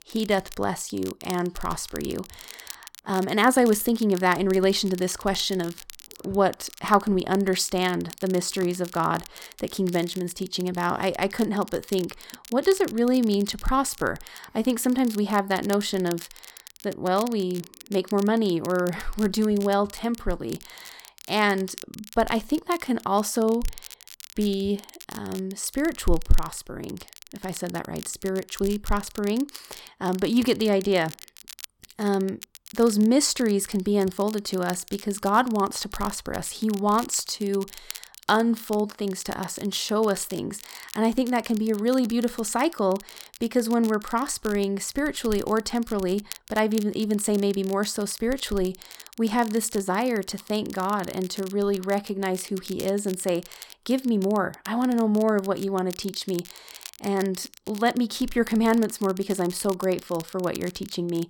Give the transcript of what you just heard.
he doth bless you and prosper you. Um, and as I was thinking of that in relation to this question of what, how can we understand the mysteries of God that King Benjamin's teaching about? I, I couldn't help but think, what does it really mean to prosper? I think sometimes we have that notion of that, well, we make more money or we're doing well temporally. And, but I think that can also be um, spiritual prospering, if I said that right, spiritually prospering. Um, but you get the idea. Um, those mysteries can be unfolded to us because God wants to prosper us. He wants to unfold things to us and show us things. And I think that can be a really beautiful cycle because when we're prospering spiritually or temporally, but I've even, even say maybe more so spiritually, we have this desire to thank God and to really recognize who He is and say, give me more. I want to know more of what you want to teach me. And let me keep your commandments more because I'm so grateful for what you're teaching me.